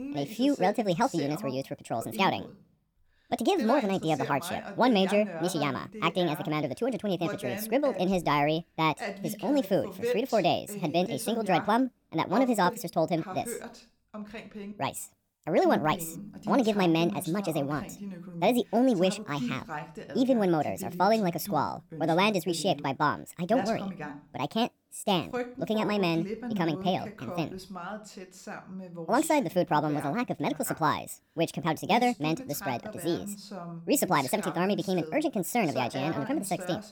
and a few relatively healthy units were used for patrols and scouting. But to give more of an idea of the hardship, one Major Nishiyama, acting as the commander of the 228th Infantry, scribbled in his diary that his only food for three to four days had been a single dried plum, and that one of his officers told him this Rice. I really want rice. I want to give my men as much as they want. That is the only wish I have. Even when motors are falling like a squall. Or the land is reshaped by bombs, I don't worry. But I can't stand looking at my men becoming pale and thin. Alongside the food problem was a lack of medical supplies, which, compounded together, meant the spread of disease. Resupply of the 17th Army became an urgent concern of the IGN on November the 16th.